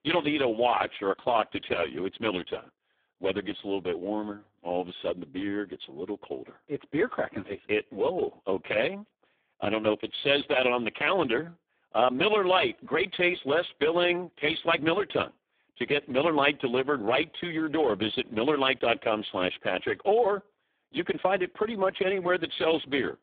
You don't need a watch or a clock to tell you it's Miller time. Weather gets a little bit warmer. All of a sudden, the beer gets a little colder. It's beer cracking season. It, it Whoa, okay. I don't know if it says that on the calendar. Uh, Miller Light, great taste, less filling, tastes like Miller time. To get Miller Lite delivered right to your door, visit millerlite.com/patrick or you can find it pretty much anywhere that sells beer.